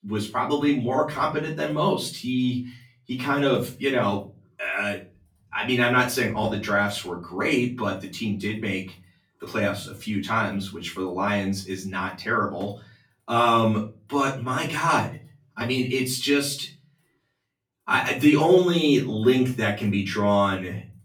was probably more competent than most. He he kind of you know. Uh, I mean, I'm not saying all the drafts were great, but the team did make the playoffs a few times, which for the Lions is not terrible. Um, but my God, I mean, it's just. I, the only link that can be drawn